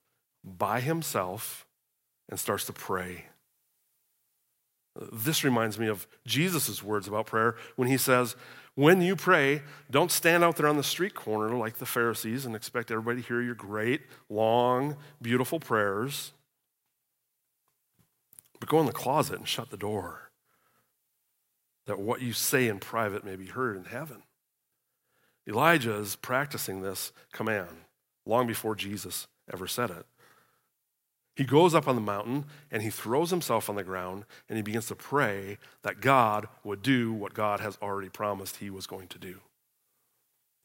by himself and starts to pray. This reminds me of Jesus' words about prayer when he says, when you pray, don't stand out there on the street corner like the Pharisees and expect everybody to hear your great, long, beautiful prayers. But go in the closet and shut the door that what you say in private may be heard in heaven. Elijah is practicing this command long before Jesus ever said it he goes up on the mountain and he throws himself on the ground and he begins to pray that god would do what god has already promised he was going to do